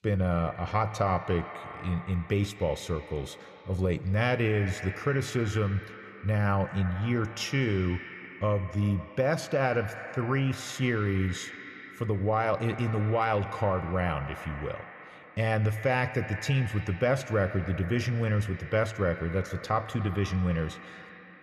been a, a hot topic in, in baseball circles of late, and that is the criticism now in year two of the best out of three series for the wild in, in the wild card round, if you will. And the fact that the teams with the best record, the division winners with the best record, that's the top two division winners,